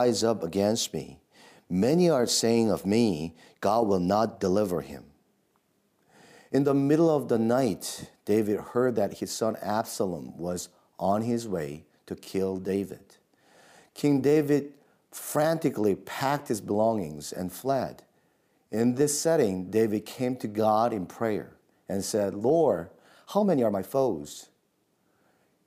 up against me? Many are saying of me, God will not deliver him. In the middle of the night, David heard that his son Absalom was on his way to kill David. King David frantically packed his belongings and fled. In this setting, David came to God in prayer and said, Lord, how many are my foes?